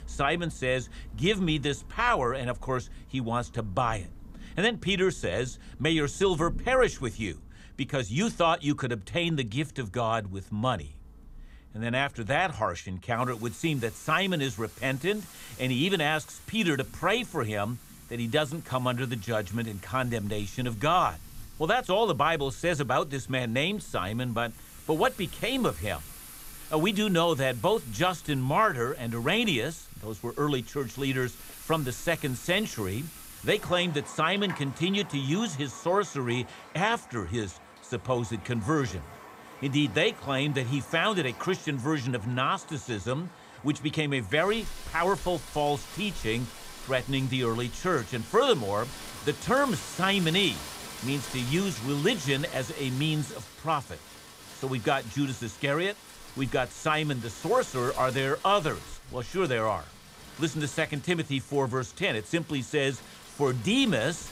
Simon says, Give me this power. And of course, he wants to buy it. And then Peter says, May your silver perish with you, because you thought you could obtain the gift of God with money. And then after that harsh encounter, it would seem that Simon is repentant, and he even asks Peter to pray for him that he doesn't come under the judgment and condemnation of God. Well, that's all the Bible says about this man named Simon, but, but what became of him? Uh, we do know that both Justin Martyr and Arrhenius, those were early church leaders from the second century, they claimed that Simon continued to use his sorcery after his supposed conversion. Indeed, they claim that he founded a Christian version of Gnosticism, which became a very powerful false teaching threatening the early church. And furthermore, the term simony means to use religion as a means of profit. So we've got Judas Iscariot, we've got Simon the sorcerer. Are there others? Well, sure there are. Listen to 2 Timothy 4, verse 10. It simply says, For Demas,